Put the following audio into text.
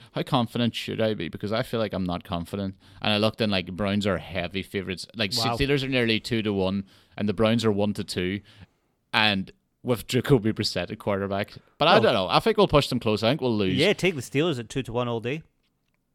how confident should I be because I feel like I'm not confident and I looked and like Browns are heavy favorites. Like wow. Steelers are nearly 2 to 1 and the Browns are 1 to 2. And with Jacoby Brissett at quarterback. But oh. I don't know. I think we'll push them close. I think we'll lose. Yeah, take the Steelers at 2 to 1 all day.